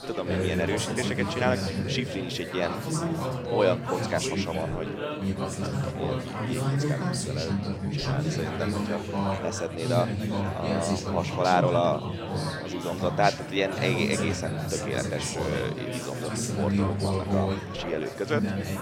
tudom én, milyen erősítéseket csinálnak. Sifrin is egy ilyen, olyan kockás hasa van, hogy nem tudom milyen j- jégkockát tudsz vele csinálni szerintem, hogyha leszednéd a, a hasfaláról a az izomzatát, tehát ilyen egészen tökéletes izomzatú sportolók vannak a síelők között,